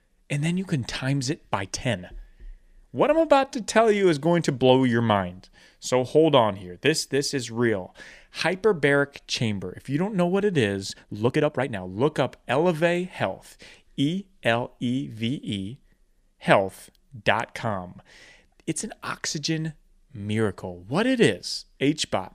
and then you can times it by 10 what i'm about to tell you is going to blow your mind so hold on here this this is real Hyperbaric chamber. If you don't know what it is, look it up right now. Look up Elevate Health, E L E V E, health.com. It's an oxygen miracle. What it is, HBOT,